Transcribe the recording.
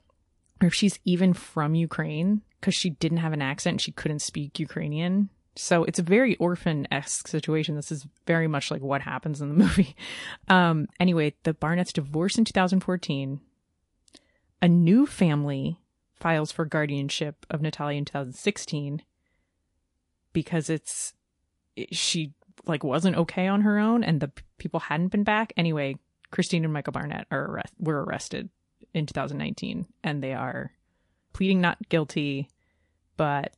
or if she's even from ukraine because she didn't have an accent and she couldn't speak ukrainian so it's a very orphanesque situation this is very much like what happens in the movie um, anyway the barnett's divorce in 2014 a new family files for guardianship of natalia in 2016 because it's it, she like wasn't okay on her own and the p- people hadn't been back anyway Christine and Michael Barnett are arrest- were arrested in 2019 and they are pleading not guilty.